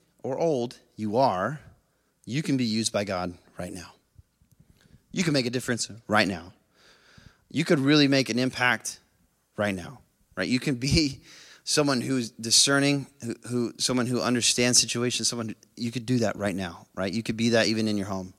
or old you are, you can be used by God right now. You can make a difference right now. You could really make an impact right now. Right? You can be. Someone who's discerning, who, who, someone who understands situations, someone who, you could do that right now, right? You could be that even in your home